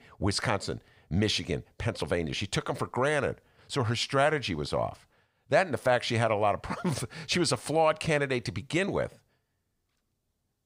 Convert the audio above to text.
wisconsin, michigan, pennsylvania. she took them for granted. so her strategy was off. that and the fact she had a lot of problems. she was a flawed candidate to begin with.